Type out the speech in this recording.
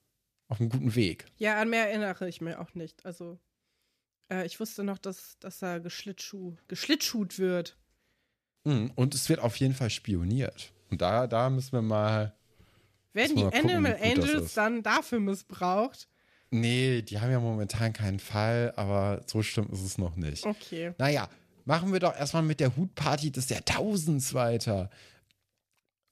auf einem guten Weg. Ja, an mehr erinnere ich mir auch nicht. Also, äh, ich wusste noch, dass da dass geschlitschut wird. Und es wird auf jeden Fall spioniert. Und da, da müssen wir mal. Werden das die mal Animal gucken, wie gut Angels dann dafür missbraucht? Nee, die haben ja momentan keinen Fall, aber so stimmt ist es noch nicht. Okay. Naja, machen wir doch erstmal mit der Hutparty des Jahrtausends weiter.